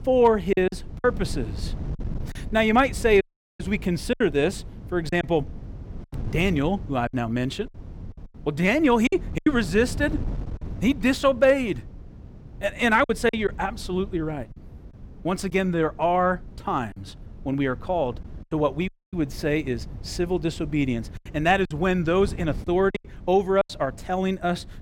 for his purposes now you might say as we consider this for example daniel who i've now mentioned well daniel he he resisted he disobeyed and, and i would say you're absolutely right once again there are times when we are called to what we would say is civil disobedience and that is when those in authority over us are telling us